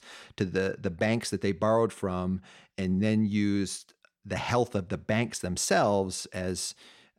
to the the banks that they borrowed from, and then used the health of the banks themselves as